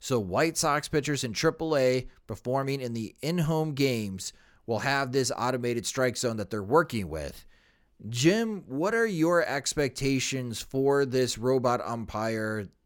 so white sox pitchers in aaa performing in the in-home games will have this automated strike zone that they're working with jim what are your expectations for this robot umpire